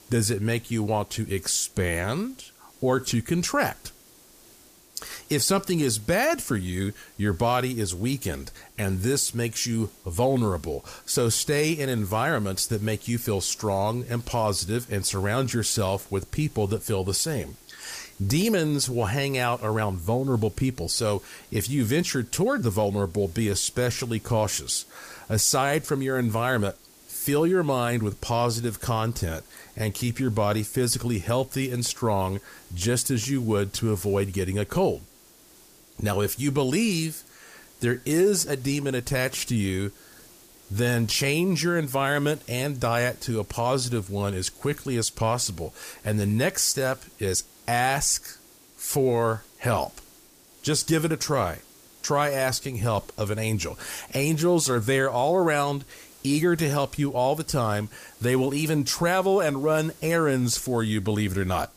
does it make you want to expand or to contract if something is bad for you, your body is weakened and this makes you vulnerable. So stay in environments that make you feel strong and positive and surround yourself with people that feel the same. Demons will hang out around vulnerable people. So if you venture toward the vulnerable, be especially cautious. Aside from your environment, Fill your mind with positive content and keep your body physically healthy and strong just as you would to avoid getting a cold. Now, if you believe there is a demon attached to you, then change your environment and diet to a positive one as quickly as possible. And the next step is ask for help. Just give it a try. Try asking help of an angel. Angels are there all around, eager to help you all the time. They will even travel and run errands for you, believe it or not.